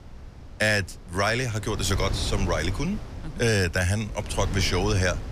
Riley har gjort det så godt, som Riley kunne, mm-hmm. æ, da han optrådte ved showet her.